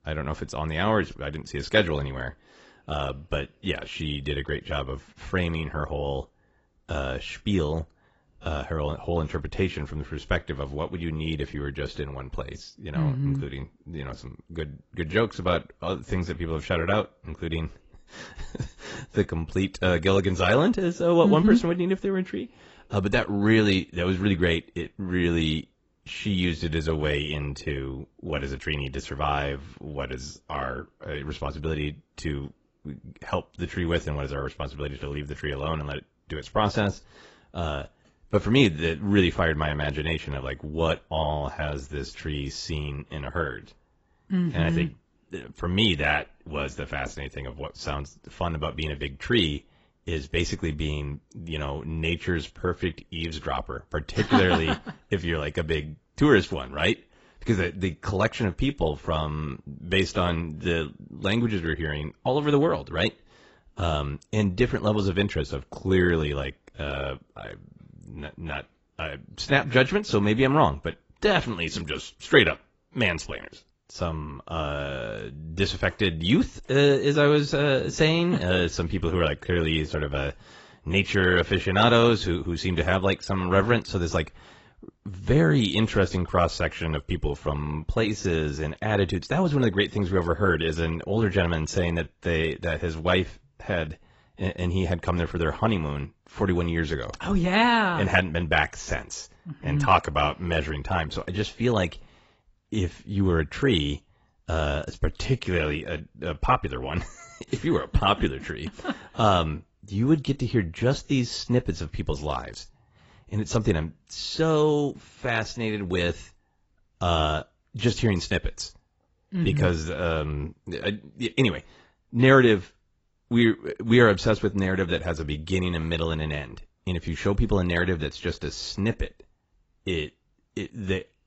I don't know if it's on the hours; I didn't see a schedule anywhere. Uh, but yeah, she did a great job of framing her whole. Uh, spiel uh, her whole interpretation from the perspective of what would you need if you were just in one place, you know, mm-hmm. including, you know, some good, good jokes about all the things that people have shouted out, including the complete uh, Gilligan's Island is uh, what mm-hmm. one person would need if they were a tree. Uh, but that really, that was really great. It really, she used it as a way into what does a tree need to survive? What is our uh, responsibility to help the tree with? And what is our responsibility to leave the tree alone and let it? Do its process. Uh, but for me, that really fired my imagination of like, what all has this tree seen in a herd? Mm-hmm. And I think for me, that was the fascinating thing of what sounds fun about being a big tree is basically being, you know, nature's perfect eavesdropper, particularly if you're like a big tourist one, right? Because the, the collection of people from based on the languages we're hearing all over the world, right? Um, in different levels of interest of clearly, like uh, I n- not I snap judgment, so maybe I'm wrong, but definitely some just straight up mansplainers, some uh disaffected youth, uh, as I was uh, saying, uh, some people who are like clearly sort of a uh, nature aficionados who who seem to have like some reverence. So there's like very interesting cross section of people from places and attitudes. That was one of the great things we overheard is an older gentleman saying that they that his wife. Head and he had come there for their honeymoon 41 years ago. Oh, yeah, and hadn't been back since. Mm-hmm. And talk about measuring time. So, I just feel like if you were a tree, uh, it's particularly a, a popular one. if you were a popular tree, um, you would get to hear just these snippets of people's lives. And it's something I'm so fascinated with, uh, just hearing snippets mm-hmm. because, um, I, anyway, narrative. We're, we are obsessed with narrative that has a beginning, a middle, and an end. And if you show people a narrative that's just a snippet, it, it the,